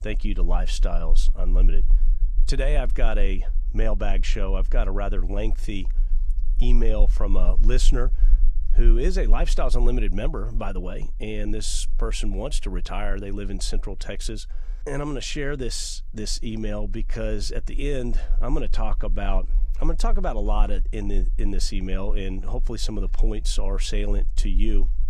thank you to lifestyles unlimited today i've got a mailbag show i've got a rather lengthy email from a listener who is a lifestyles unlimited member by the way and this person wants to retire they live in central texas and i'm going to share this this email because at the end i'm going to talk about I'm going to talk about a lot in the, in this email and hopefully some of the points are salient to you.